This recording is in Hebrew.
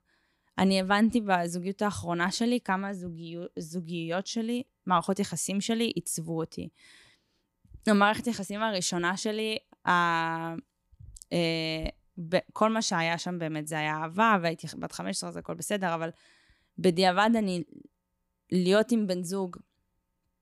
אני הבנתי בזוגיות האחרונה שלי כמה זוגיות שלי, מערכות יחסים שלי עיצבו אותי. במערכת יחסים הראשונה שלי, כל מה שהיה שם באמת זה היה אהבה, והייתי בת 15, זה הכל בסדר, אבל בדיעבד אני, להיות עם בן זוג